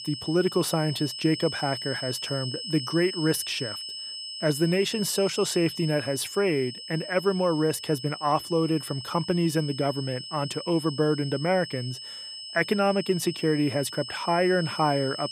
the political scientist Jacob Hacker has termed the great risk shift. As the nation's social safety net has frayed and ever more risk has been offloaded from companies and the government onto overburdened Americans, economic insecurity has crept higher and higher up